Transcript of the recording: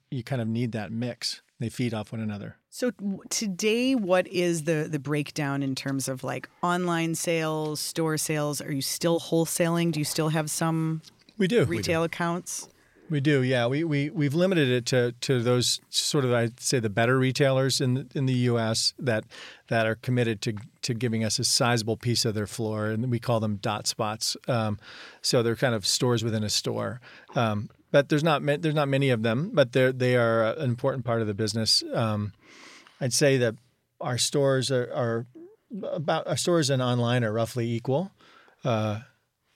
you kind of need that mix they feed off one another so today what is the, the breakdown in terms of like online sales store sales are you still wholesaling do you still have some we do. retail we do. accounts we do, yeah. We we have limited it to to those sort of I'd say the better retailers in in the U.S. that that are committed to to giving us a sizable piece of their floor, and we call them dot spots. Um, so they're kind of stores within a store. Um, but there's not there's not many of them, but they're they are an important part of the business. Um, I'd say that our stores are, are about our stores and online are roughly equal. Uh,